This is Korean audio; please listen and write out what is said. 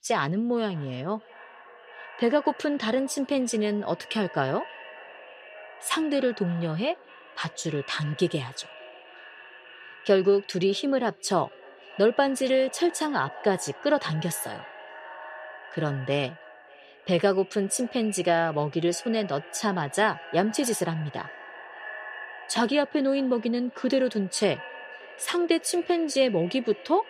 않은 모양이에요. 배가 고픈 다른 침팬지는 어떻게 할까요? 상대를 독려해 밧줄을 당기게 하죠. 결국 둘이 힘을 합쳐 널반지를 철창 앞까지 끌어당겼어요. 그런데 배가 고픈 침팬지가 먹이를 손에 넣자마자 얌체짓을 합니다. 자기 앞에 놓인 먹이는 그대로 둔채 상대 침팬지의 먹이부터